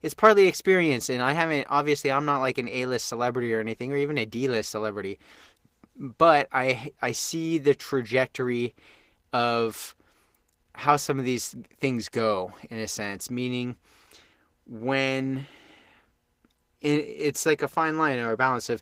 it's partly experience. And I haven't obviously. I'm not like an A list celebrity or anything, or even a D list celebrity. But I I see the trajectory of how some of these things go in a sense. Meaning when it's like a fine line or a balance of